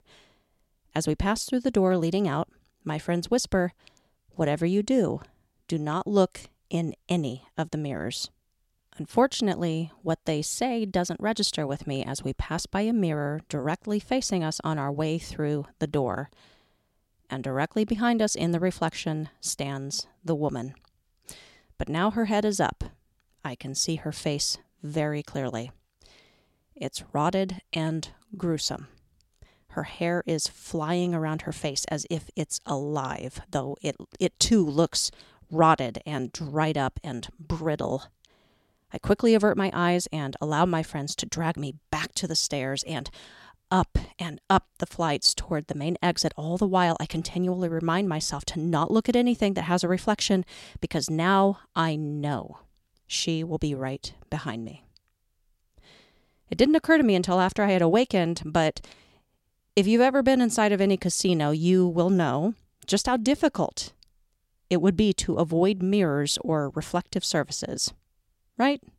As we pass through the door leading out, my friends whisper, Whatever you do, do not look in any of the mirrors. Unfortunately, what they say doesn't register with me as we pass by a mirror directly facing us on our way through the door. And directly behind us in the reflection stands the woman. But now her head is up. I can see her face very clearly. It's rotted and gruesome. Her hair is flying around her face as if it's alive, though it, it too looks rotted and dried up and brittle. I quickly avert my eyes and allow my friends to drag me back to the stairs and up and up the flights toward the main exit. All the while I continually remind myself to not look at anything that has a reflection, because now I know. She will be right behind me. It didn't occur to me until after I had awakened, but if you've ever been inside of any casino, you will know just how difficult it would be to avoid mirrors or reflective surfaces, right?